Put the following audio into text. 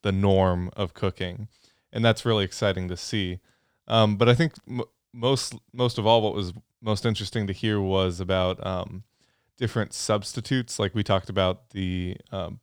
the norm of cooking and that's really exciting to see um but i think m- most most of all what was most interesting to hear was about um different substitutes like we talked about the